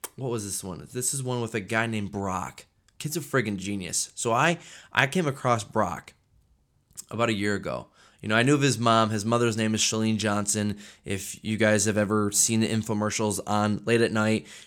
what was this one this is one with a guy named brock kid's a friggin' genius so i I came across brock about a year ago you know i knew of his mom his mother's name is shalene johnson if you guys have ever seen the infomercials on late at night